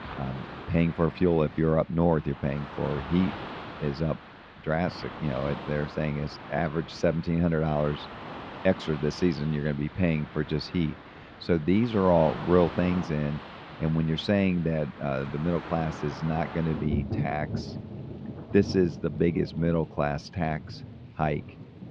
um, paying for fuel if you're up north you're paying for heat is up drastic you know they're saying it's average $1700 extra this season you're going to be paying for just heat so these are all real things and and when you're saying that uh, the middle class is not going to be taxed this is the biggest middle class tax hike